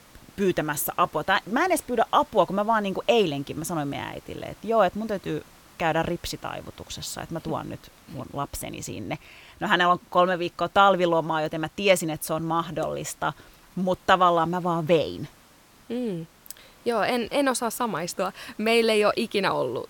pyytämässä apua. Tämä, mä en edes pyydä apua, kun mä vaan niin kuin eilenkin mä sanoin meidän äitille, että joo, että mun täytyy käydä ripsitaivutuksessa, että mä tuon hmm. nyt mun lapseni sinne. No hänellä on kolme viikkoa talvilomaa, joten mä tiesin, että se on mahdollista, mutta tavallaan mä vaan vein. Hmm. Joo, en, en osaa samaistua. Meillä ei ole ikinä